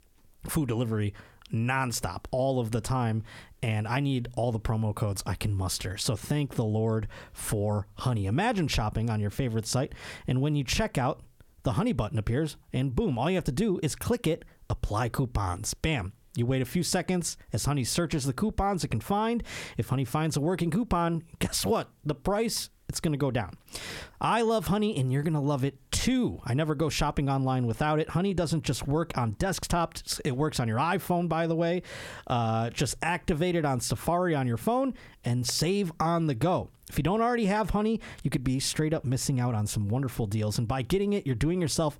food delivery nonstop all of the time and I need all the promo codes I can muster. So thank the Lord for Honey. Imagine shopping on your favorite site and when you check out the honey button appears and boom, all you have to do is click it, apply coupons. Bam, you wait a few seconds as honey searches the coupons it can find. If honey finds a working coupon, guess what? The price, it's gonna go down. I love honey and you're gonna love it too. I never go shopping online without it. Honey doesn't just work on desktop, it works on your iPhone, by the way. Uh, just activate it on Safari on your phone and save on the go. If you don't already have honey, you could be straight up missing out on some wonderful deals. And by getting it, you're doing yourself